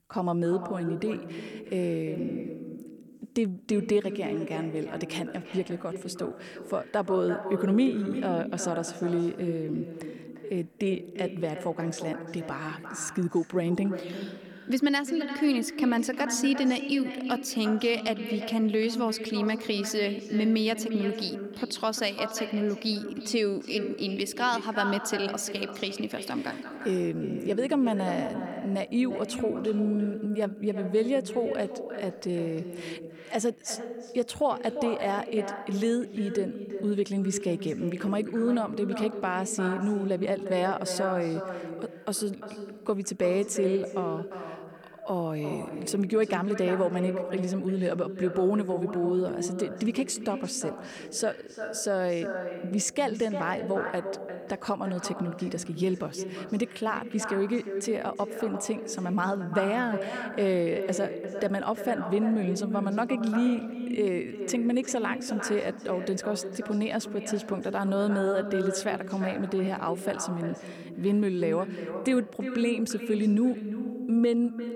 kommer med på en idé, øh, det, det er jo det, regeringen gerne vil, og det kan jeg virkelig godt forstå, for der er både økonomi i, og, og så er der selvfølgelig øh, det, at være et forgangsland, det er bare skidegod branding. Hvis man er sådan lidt kynisk, kan man så godt sige, at det er naivt at tænke, at vi kan løse vores klimakrise med mere teknologi. På trods af, at teknologi til en, i en vis grad har været med til at skabe krisen i første omgang. Øh, jeg ved ikke, om man er na- naiv at tro det. Jeg, jeg vil vælge at tro, at, at øh, altså, jeg tror, at det er et led i den udvikling, vi skal igennem. Vi kommer ikke udenom det. Vi kan ikke bare sige, nu lader vi alt være, og så, øh, og, og så går vi tilbage til at. Og, øh, som vi gjorde i gamle dage, hvor man ikke ligesom, udledte at blive boende, hvor vi boede. Altså, det, vi kan ikke stoppe os selv. Så, så øh, vi skal den vej, hvor at der kommer noget teknologi, der skal hjælpe os. Men det er klart, vi skal jo ikke til at opfinde ting, som er meget værre. Øh, altså, da man opfandt vindmøllen, så var man nok ikke lige... Øh, tænkte man ikke så langt som til, at og den skal også deponeres på et tidspunkt, og der er noget med, at det er lidt svært at komme af med det her affald, som en vindmølle laver. Det er jo et problem selvfølgelig nu, men...